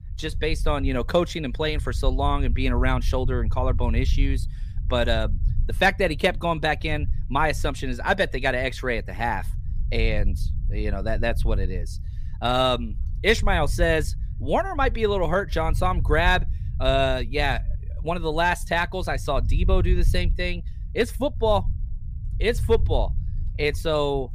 just based on, you know, coaching and playing for so long and being around shoulder and collarbone issues. But, uh, um, the fact that he kept going back in, my assumption is, I bet they got an X-ray at the half, and you know that that's what it is. Um, Ishmael says Warner might be a little hurt. John saw so him grab, uh, yeah, one of the last tackles. I saw Debo do the same thing. It's football, it's football, and so